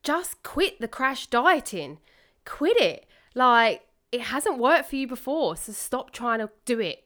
Just quit the crash dieting. Quit it. Like it hasn't worked for you before. So stop trying to do it